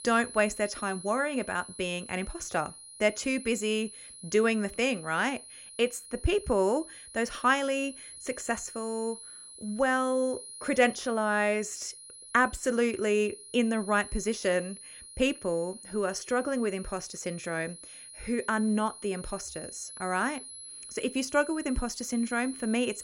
don't waste their time worrying about being an imposter. They're too busy doing the thing, right? It's the people, those highly successful, well credentialized, absolutely in the right position people who are struggling with imposter syndrome who are not the imposters, all right? So if you struggle with imposter syndrome, for me, it's